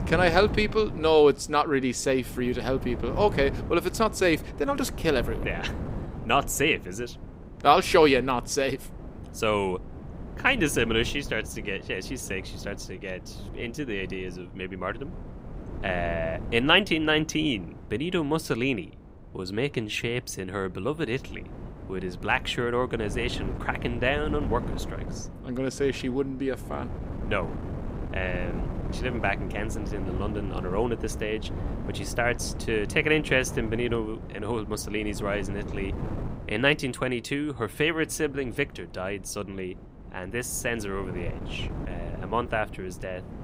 can I help people? No, it's not really safe for you to help people. Okay. Well, if it's not safe, then I'll just kill everyone. Yeah. Not safe, is it? I'll show you not safe. So, kind of similar. She starts to get, yeah, she's sick. She starts to get into the ideas of maybe martyrdom. Uh, in 1919, Benito Mussolini was making shapes in her beloved Italy with his blackshirt organization cracking down on worker strikes. i'm gonna say she wouldn't be a fan. no um she's living back in kensington in london on her own at this stage but she starts to take an interest in benito and old mussolini's rise in italy in nineteen twenty two her favourite sibling victor died suddenly and this sends her over the edge uh, a month after his death